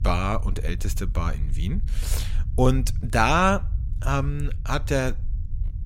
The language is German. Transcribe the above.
Bar und älteste Bar in Wien. Und da ähm, hat der